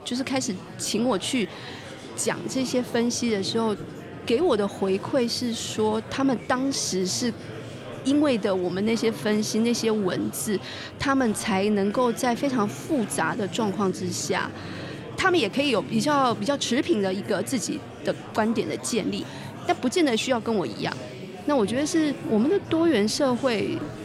就是开始请我去讲这些分析的时候，给我的回馈是说，他们当时是。因为的，我们那些分析那些文字，他们才能够在非常复杂的状况之下，他们也可以有比较比较持平的一个自己的观点的建立，但不见得需要跟我一样。那我觉得是我们的多元社会